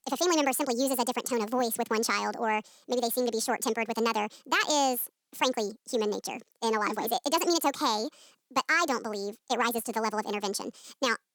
if a family member simply uses a different tone of voice with one child or maybe they seem to be short-tempered with another that is frankly human nature in a lot mm-hmm. of ways it, it doesn't mean it's okay but I don't believe it rises to the level of intervention. Now,